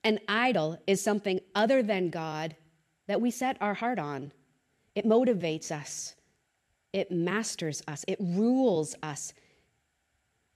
An idol is something other than God that we set our heart on, it motivates us, it masters us, it rules us.